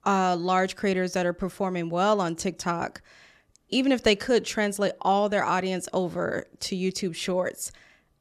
uh large creators that are performing well on TikTok even if they could translate all their audience over to YouTube shorts